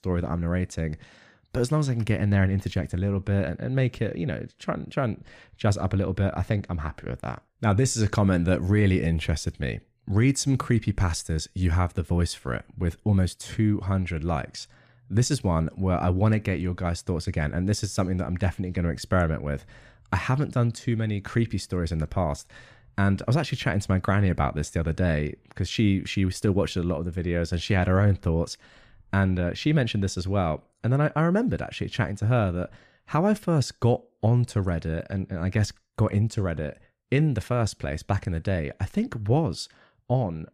that I'm narrating but as long as i can get in there and interject a little bit and, and make it you know try and, try and jazz it up a little bit i think i'm happy with that now this is a comment that really interested me read some creepy pastas you have the voice for it with almost 200 likes this is one where i want to get your guys thoughts again and this is something that i'm definitely going to experiment with i haven't done too many creepy stories in the past and i was actually chatting to my granny about this the other day because she she still watched a lot of the videos and she had her own thoughts and uh, she mentioned this as well and then I, I remembered actually chatting to her that how I first got onto Reddit and, and I guess got into Reddit in the first place back in the day, I think was on,